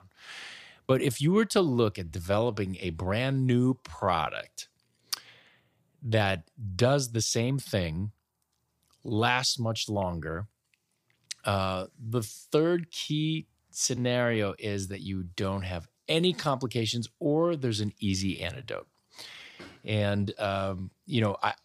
But if you were to look at developing a brand new product that does the same thing, lasts much longer. Uh, the third key scenario is that you don't have. Any complications, or there's an easy antidote, and um, you know